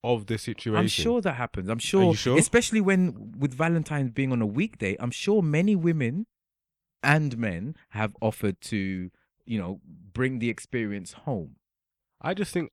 of the situation. I'm sure that happens. I'm sure, Are you sure, especially when with Valentine's being on a weekday. I'm sure many women and men have offered to you know bring the experience home i just think